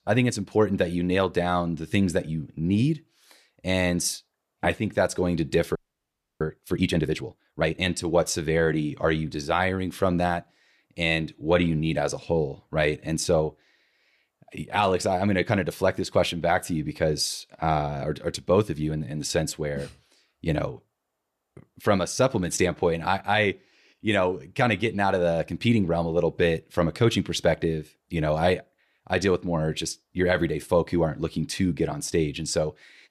i think it's important that you nail down the things that you need and i think that's going to differ for each individual right and to what severity are you desiring from that and what do you need as a whole right and so alex I, i'm going to kind of deflect this question back to you because uh or, or to both of you in, in the sense where you know from a supplement standpoint and i i you know kind of getting out of the competing realm a little bit from a coaching perspective you know i i deal with more just your everyday folk who aren't looking to get on stage and so